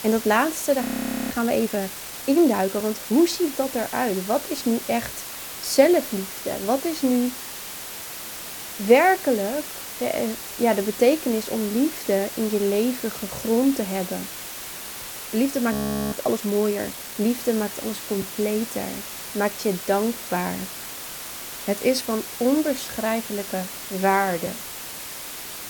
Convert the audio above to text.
En dat laatste, daar gaan we even induiken, want hoe ziet dat eruit? Wat is nu echt zelfliefde? Wat is nu werkelijk de, ja, de betekenis om liefde in je leven gegrond te hebben? Liefde maakt alles mooier. Liefde maakt alles completer. Maakt je dankbaar. Het is van onbeschrijfelijke waarde.